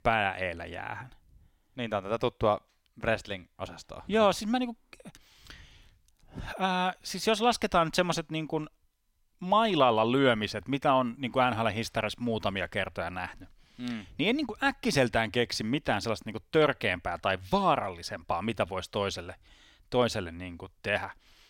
pää eellä Niin, tämä niin, on tätä tuttua wrestling-osastoa. Joo, ja. siis, mä niinku, äh, siis jos lasketaan nyt semmoiset niin mailalla lyömiset, mitä on niinku NHL historiassa muutamia kertoja nähnyt, mm. niin en niinku äkkiseltään keksi mitään sellaista niinku törkeämpää tai vaarallisempaa, mitä voisi toiselle, toiselle niin tehdä.